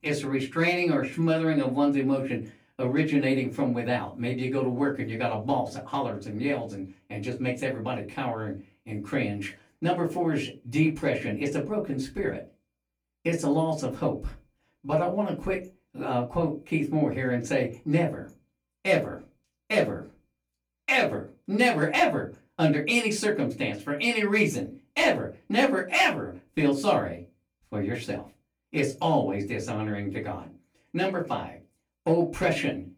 it's a restraining or smothering of one's emotion originating from without maybe you go to work and you got a boss that hollers and yells and, and just makes everybody cower and, and cringe number four is depression it's a broken spirit it's a loss of hope but i want to uh, quote keith moore here and say never ever ever ever never ever under any circumstance for any reason ever never ever feel sorry for yourself it's always dishonoring to god. number five, oppression